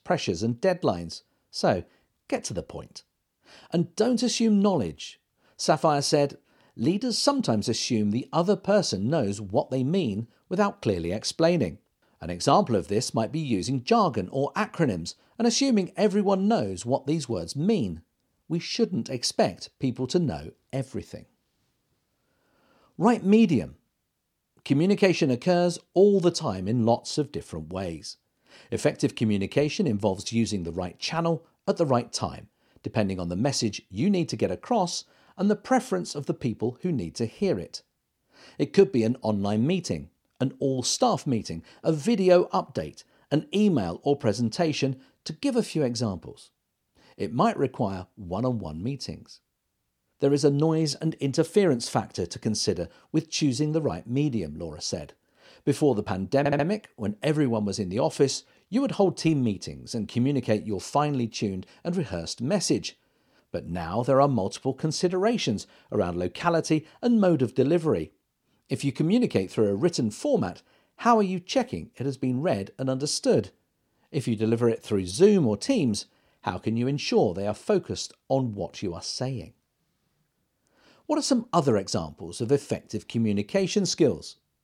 pressures, and deadlines, so get to the point and don't assume knowledge. Sapphire said, leaders sometimes assume the other person knows what they mean without clearly explaining. An example of this might be using jargon or acronyms and assuming everyone knows what these words mean. We shouldn't expect people to know everything. Right medium. Communication occurs all the time in lots of different ways. Effective communication involves using the right channel at the right time, depending on the message you need to get across and the preference of the people who need to hear it. It could be an online meeting, an all staff meeting, a video update, an email or presentation, to give a few examples. It might require one on one meetings. There is a noise and interference factor to consider with choosing the right medium, Laura said. Before the pandemic, when everyone was in the office, you would hold team meetings and communicate your finely tuned and rehearsed message. But now there are multiple considerations around locality and mode of delivery. If you communicate through a written format, how are you checking it has been read and understood? If you deliver it through Zoom or Teams, how can you ensure they are focused on what you are saying? What are some other examples of effective communication skills?